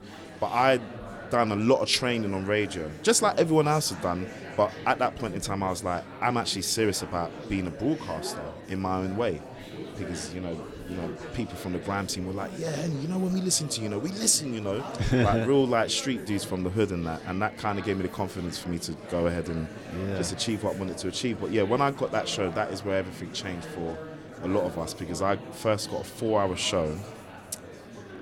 but I had done a lot of training on radio just like everyone else had done but at that point in time I was like I'm actually serious about being a broadcaster in my own way because you know you know, people from the grime team were like, yeah, and you know when we listen to, you know, we listen, you know. like real like street dudes from the hood and that. And that kind of gave me the confidence for me to go ahead and yeah. just achieve what I wanted to achieve. But yeah, when I got that show, that is where everything changed for a lot of us because I first got a four hour show.